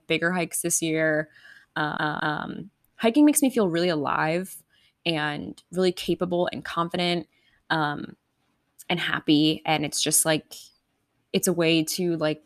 bigger hikes this year. Um hiking makes me feel really alive and really capable and confident um and happy and it's just like it's a way to like